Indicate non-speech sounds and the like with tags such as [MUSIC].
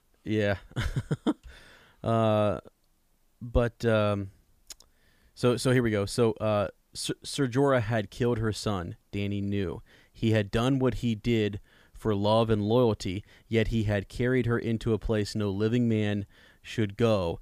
Yeah. [LAUGHS] uh but um so so here we go. So uh Sir Jorah had killed her son, Danny knew. He had done what he did for love and loyalty, yet he had carried her into a place no living man should go